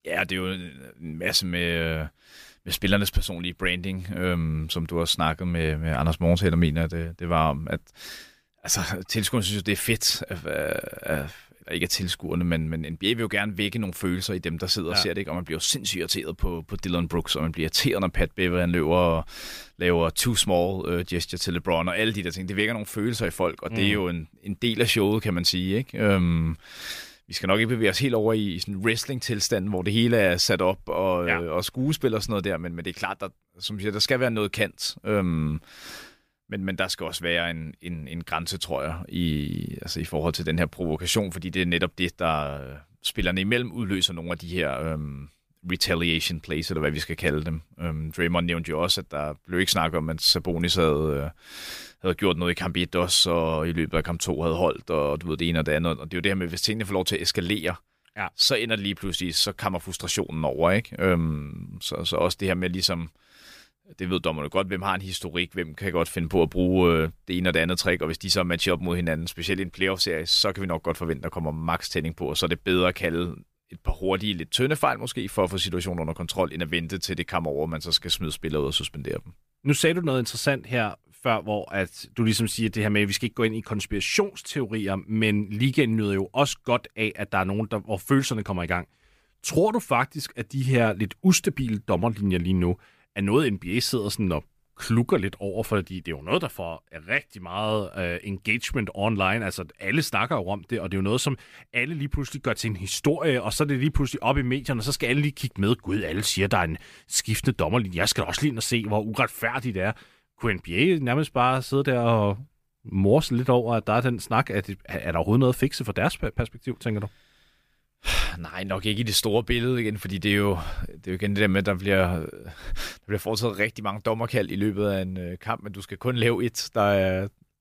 Ja, det er jo en masse med, med spillernes personlige branding, øhm, som du har snakket med, med Anders Morten og mener, at det var om, at Altså, tilskuerne synes jo, det er fedt at, at, at Ikke er tilskuerne, men at NBA vil jo gerne vække nogle følelser i dem, der sidder og ja. ser det, ikke? Og man bliver jo sindssygt irriteret på, på Dylan Brooks, og man bliver irriteret, når Pat Beaver, han løber og laver too small uh, gesture til LeBron. Og alle de der ting, det vækker nogle følelser i folk, og mm. det er jo en, en del af showet, kan man sige, ikke? Mm. Øhm, vi skal nok ikke bevæge os helt over i, i sådan en wrestling-tilstand, hvor det hele er sat op og, ja. og skuespil og sådan noget der. Men, men det er klart, der, som siger, der skal være noget kant. Øhm, men, men der skal også være en, en, en grænse, tror jeg, i, altså i forhold til den her provokation, fordi det er netop det, der spillerne imellem udløser nogle af de her øhm, retaliation plays, eller hvad vi skal kalde dem. Øhm, Draymond nævnte jo også, at der blev ikke snakket om, at Sabonis havde, øh, havde gjort noget i kamp 1 også, og i løbet af kamp 2 havde holdt, og du ved det ene og det andet. Og det er jo det her med, at hvis tingene får lov til at eskalere, ja. så ender det lige pludselig, så kommer frustrationen over. ikke. Øhm, så, så også det her med ligesom, det ved dommerne godt, hvem har en historik, hvem kan godt finde på at bruge det ene og det andet trick, og hvis de så matcher op mod hinanden, specielt i en playoff-serie, så kan vi nok godt forvente, at der kommer max på, og så er det bedre at kalde et par hurtige, lidt tynde fejl måske, for at få situationen under kontrol, end at vente til det kommer over, at man så skal smide spillere ud og suspendere dem. Nu sagde du noget interessant her før, hvor at du ligesom siger at det her med, at vi skal ikke gå ind i konspirationsteorier, men lige nyder jo også godt af, at der er nogen, hvor følelserne kommer i gang. Tror du faktisk, at de her lidt ustabile dommerlinjer lige nu, er noget, NBA sidder sådan og klukker lidt over, fordi det er jo noget, der får rigtig meget uh, engagement online. Altså, alle snakker jo om det, og det er jo noget, som alle lige pludselig gør til en historie, og så er det lige pludselig op i medierne, og så skal alle lige kigge med. Gud, alle siger, der er en skiftende dommerlinje. Jeg skal også lige ind og se, hvor uretfærdigt det er. Kunne NBA nærmest bare sidde der og morse lidt over, at der er den snak, at er der overhovedet noget at fikse fra deres perspektiv, tænker du? Nej, nok ikke i det store billede igen, fordi det er jo, det er jo igen det der med, at der bliver, der bliver fortsat rigtig mange dommer i løbet af en øh, kamp, men du skal kun lave et, der er,